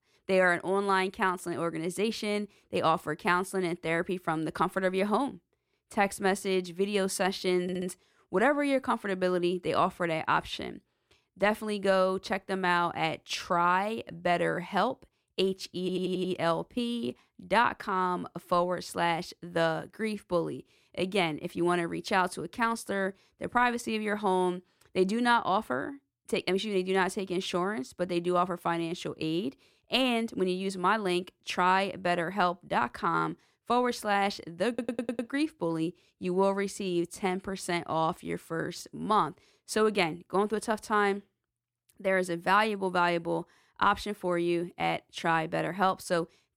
They are an online counseling organization. They offer counseling and therapy from the comfort of your home, text message, video sessions, whatever your comfortability, they offer that option. Definitely go check them out at try better H E L P.com forward slash the grief bully. Again, if you want to reach out to a counselor, the privacy of your home, they do not offer take, I'm mean, sure they do not take insurance, but they do offer financial aid. And when you use my link, try betterhelp.com forward slash the grief bully, you will receive 10% off your first month. So again, going through a tough time, there is a valuable, valuable, Option for you at Try Better Help. So,